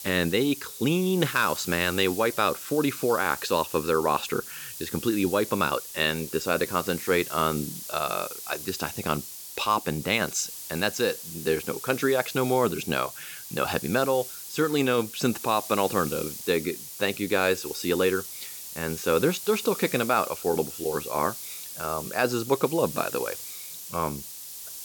and they clean house, man. They wipe out 44 acts off of their roster, just completely wipe them out, and decide to concentrate on. I uh, just I think on. Pop and dance, and that's it. There's no country acts no more. There's no, no heavy metal. Certainly no synth pop and alternative. Thank you guys. We'll see you later. And so they're they're still kicking about. Affordable floors are, um, as is Book of Love, by the way.